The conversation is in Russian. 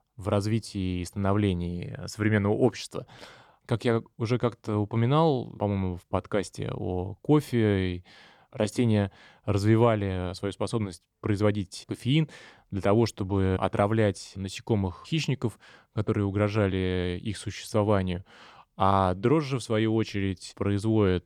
в развитии и становлении современного общества. Как я уже как-то упоминал, по-моему, в подкасте о кофе, растения развивали свою способность производить кофеин для того, чтобы отравлять насекомых-хищников, которые угрожали их существованию. А дрожжи, в свою очередь,